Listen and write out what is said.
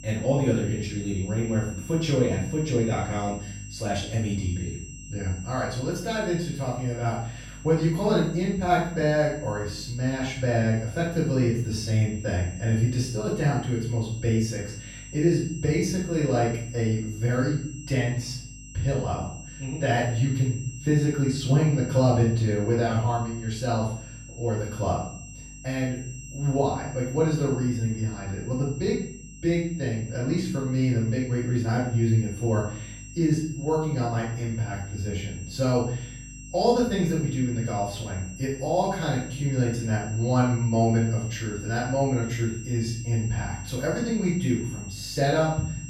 and all the other industry-leading rainwear from footjoy at footjoy.com slash medp yeah. All right. So let's dive into talking about whether you call it an impact bag or a smash bag, effectively, it's the same thing. And if you distill it down to its most basics, it is basically like a very dense pillow mm-hmm. that you can physically swing the club into without harming yourself or the club. And why? Like, what is the reasoning behind it? Well, the big. Big thing, at least for me, the big reason I've been using it for is working on my impact position. So, all the things that we do in the golf swing, it all kind of accumulates in that one moment of truth. And that moment of truth is impact. So, everything we do from setup